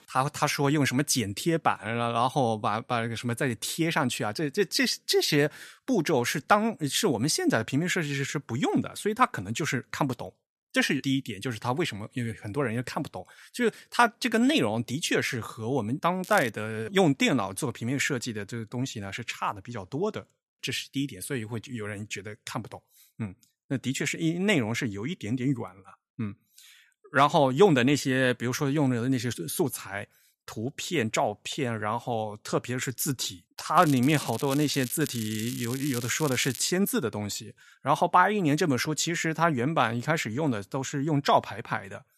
他他说用什么剪贴板，然后把把那个什么再贴上去啊，这这这这些步骤是当是我们现在的平面设计师是不用的，所以他可能就是看不懂。这是第一点，就是他为什么因为很多人又看不懂，就是他这个内容的确是和我们当代的用电脑做平面设计的这个东西呢是差的比较多的，这是第一点，所以会有人觉得看不懂。嗯，那的确是因内容是有一点点远了，嗯，然后用的那些，比如说用的那些素材。图片、照片，然后特别是字体，它里面好多那些字体有，有有的说的是签字的东西。然后八一年这本书，其实它原版一开始用的都是用照排排的